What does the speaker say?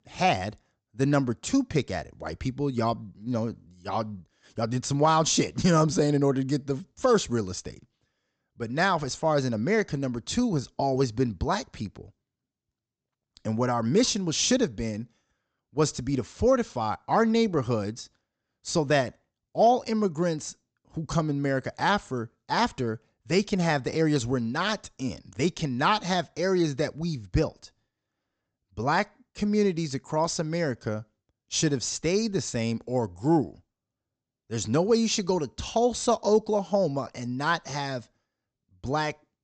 had the number 2 pick at it. White people y'all, you know, y'all y'all did some wild shit, you know what I'm saying, in order to get the first real estate. But now as far as in America number 2 has always been black people. And what our mission was, should have been was to be to fortify our neighborhoods so that all immigrants who come in america after after they can have the areas we're not in they cannot have areas that we've built black communities across america should have stayed the same or grew there's no way you should go to tulsa oklahoma and not have black